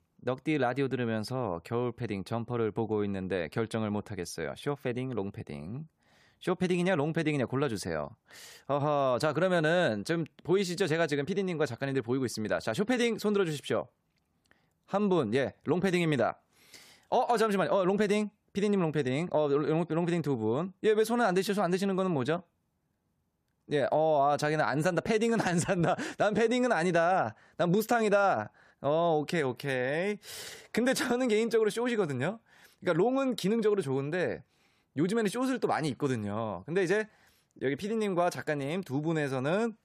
넉디 라디오 들으면서 겨울 패딩 점퍼를 보고 있는데 결정을 못하겠어요. 쇼패딩 롱패딩. 쇼패딩이냐 롱패딩이냐 골라주세요. 어허, 자 그러면은 지금 보이시죠? 제가 지금 피디님과 작가님들 보이고 있습니다. 자 쇼패딩 손들어 주십시오. 한분 예, 롱패딩입니다. 어, 어 잠시만요. 어, 롱패딩. 피디님 롱패딩. 어, 롱, 롱패딩 두 분. 예, 왜 손은 안 드셔? 손안 드시는 건 뭐죠? 예, 어, 아, 자기는 안 산다. 패딩은 안 산다. 난 패딩은 아니다. 난 무스탕이다. 어, 오케이, 오케이. 근데 저는 개인적으로 쇼시거든요? 그러니까 롱은 기능적으로 좋은데 요즘에는 쇼스를 또 많이 입거든요 근데 이제 여기 피디님과 작가님 두 분에서는